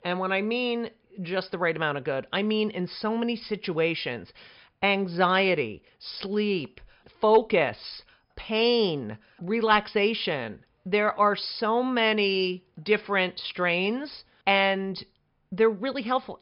And when I mean just the right amount of good, I mean in so many situations Anxiety, sleep, focus, pain, relaxation. There are so many different strains and they're really helpful.